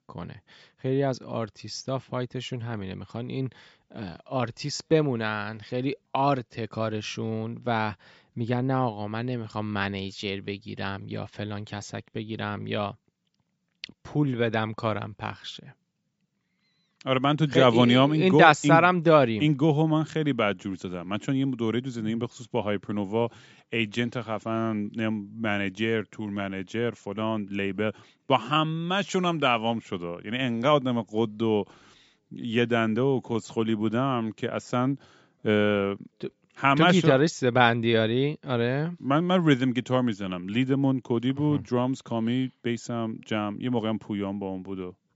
کنه خیلی از آرتیست فایتشون همینه میخوان این آرتیست بمونن خیلی آرت کارشون و میگن نه آقا من نمیخوام منیجر بگیرم یا فلان کسک بگیرم یا پول بدم کارم پخشه آره من تو هم این, این دسترم داریم این, این گوهو من خیلی بد جور دادم من چون یه دوره دو زندگی به خصوص با پرنووا ایجنت خفن منجر تور منجر فلان لیبل با همه هم دوام شده یعنی انگه آدم قد و یه دنده و کسخولی بودم که اصلا همه تو بندیاری آره من من ریدم گیتار میزنم لیدمون کودی بود درامز کامی بیسم جم یه موقع پویان با اون بود